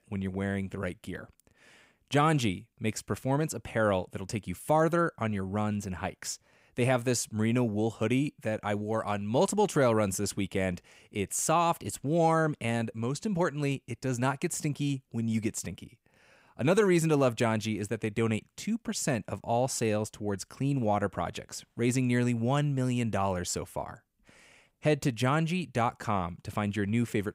when you're wearing the right gear. Janji makes performance apparel that'll take you farther on your runs and hikes. They have this merino wool hoodie that I wore on multiple trail runs this weekend. It's soft, it's warm, and most importantly, it does not get stinky when you get stinky. Another reason to love Jonji is that they donate 2% of all sales towards clean water projects, raising nearly 1 million dollars so far. Head to jonji.com to find your new